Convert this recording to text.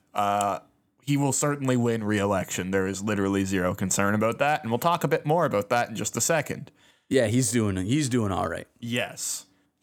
he will certainly win re-election. There is literally zero concern about that, and we'll talk a bit more about that in just a second. Yeah, he's doing he's doing all right. Yes.